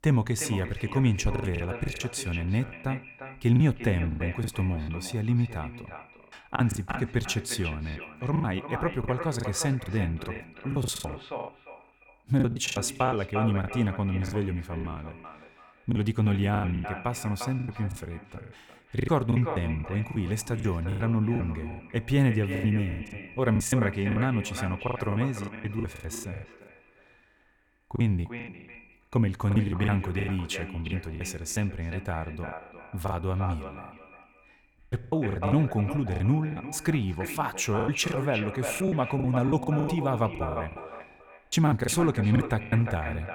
Temo che sia perché comincio ad avere la percezione netta che il mio tempo in questo mondo sia limitato. Anzi, più che percezione, ormai è proprio qualcosa che sento dentro, lo so. Me lo dice la spalla che ogni mattina quando mi sveglio mi fa male. Me lo dicono gli anni che passano sempre più in fretta. Ricordo un tempo in cui le stagioni erano lunghe e piene di avvenimenti. Ora mi sembra che in un anno ci siano quattro mesi e due feste. Quindi... Come il coniglio bianco di Alice, convinto di essere sempre in ritardo, vado a mille. Per paura di non concludere nulla, scrivo, faccio e ho il cervello che fuma come una locomotiva a vapore. Ci manca solo che mi metta a cantare.